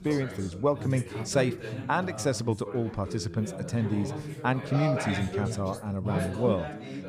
that is welcoming, safe, and accessible to all participants, attendees, and communities in Qatar and around the world.